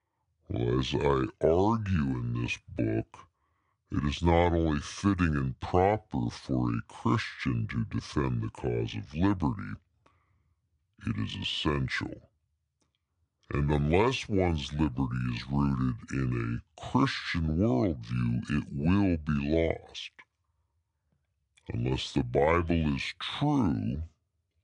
Well, as I argue in this book, it is not only fitting and proper for a Christian to defend the cause of liberty, it is essential. And unless one's liberty is rooted in a Christian worldview, it will be lost. Unless the Bible is true,